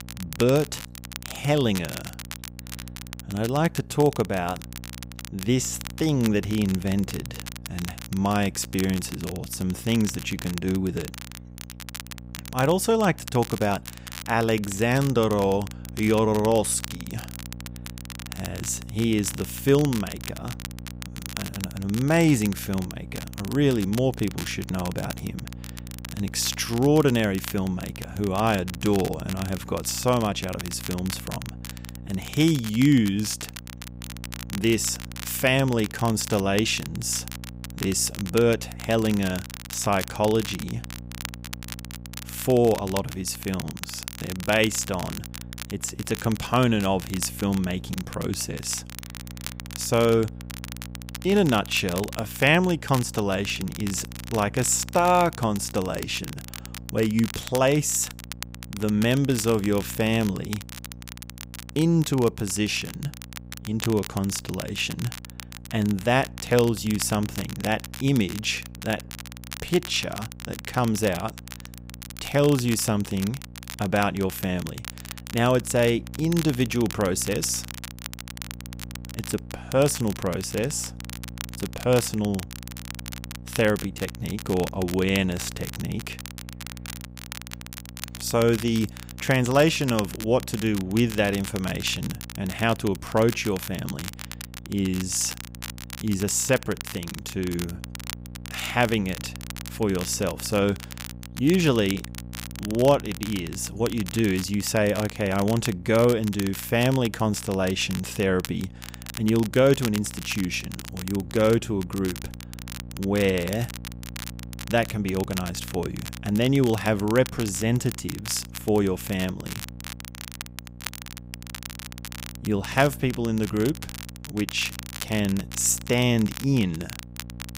bert hellinger. and i'd like to talk about this thing that he invented and my experiences, or some things that you can do with it. I'd also like to talk about Alexandro Jorowski, as he is the filmmaker, an, an, an amazing filmmaker. Really, more people should know about him, an extraordinary filmmaker who I adore and I have got so much out of his films from. And he used this family constellations, this bert hellinger psychology, for a lot of his films, they're based on, it's, it's a component of his filmmaking process. so, in a nutshell, a family constellation is like a star constellation, where you place the members of your family into a position, into a constellation and that tells you something that image that picture that comes out tells you something about your family now it's a individual process it's a personal process it's a personal therapy technique or awareness technique so the Translation of what to do with that information and how to approach your family is, is a separate thing to having it for yourself. So, usually, what it is, what you do is you say, Okay, I want to go and do family constellation therapy, and you'll go to an institution or you'll go to a group where that can be organized for you. And then you will have representatives for your family. You'll have people in the group which can stand in